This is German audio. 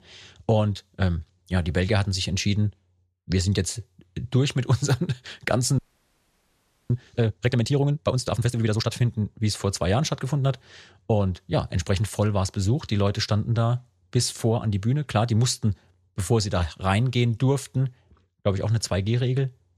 und ähm, ja, die Belgier hatten sich entschieden, wir sind jetzt durch mit unseren ganzen äh, Reglementierungen bei uns auf dem Festival wieder so stattfinden, wie es vor zwei Jahren stattgefunden hat. Und ja, entsprechend voll war es Besuch. Die Leute standen da bis vor an die Bühne. Klar, die mussten, bevor sie da reingehen durften, glaube ich, auch eine 2G-Regel.